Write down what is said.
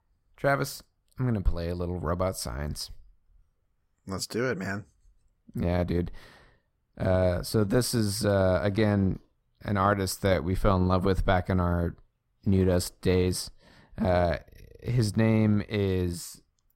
Travis, I'm gonna play a little robot science. Let's do it, man. Yeah, dude. Uh, so this is uh, again an artist that we fell in love with back in our nudist days. Uh, his name is